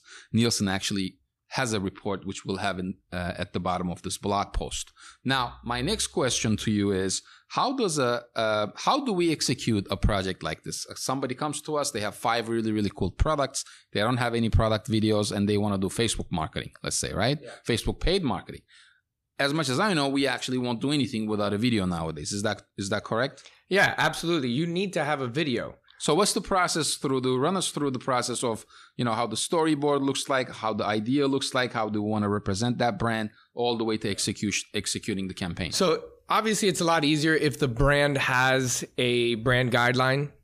Nielsen actually has a report, which we'll have in uh, at the bottom of this blog post. Now, my next question to you is, how does a uh, how do we execute a project like this? Somebody comes to us; they have five really really cool products. They don't have any product videos, and they want to do Facebook marketing. Let's say, right? Yeah. Facebook paid marketing. As much as I know, we actually won't do anything without a video nowadays. Is that is that correct? Yeah, absolutely. You need to have a video. So, what's the process through the run us through the process of you know how the storyboard looks like, how the idea looks like, how do we want to represent that brand all the way to execution executing the campaign. So. Obviously, it's a lot easier if the brand has a brand guideline